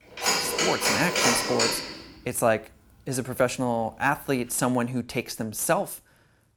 sports and action sports, it's like is a professional athlete someone who takes themselves